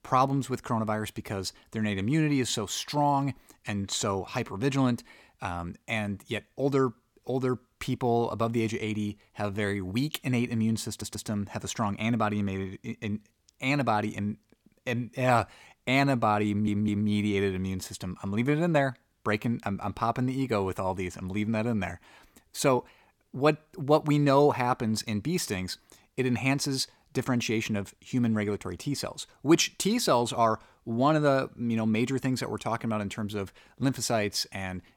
problems with coronavirus because their innate immunity is so strong and so hypervigilant um, and yet older older People above the age of eighty have a very weak innate immune system. Have a strong antibody-mediated antibody in, in, and in, uh, antibody-mediated immune system. I'm leaving it in there. Breaking. I'm, I'm popping the ego with all these. I'm leaving that in there. So, what what we know happens in bee stings? It enhances differentiation of human regulatory T cells, which T cells are. One of the you know, major things that we're talking about in terms of lymphocytes and,